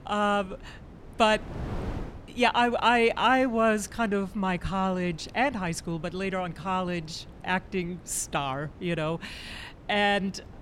um, but. Yeah, I, I I, was kind of my college and high school, but later on, college acting star, you know. And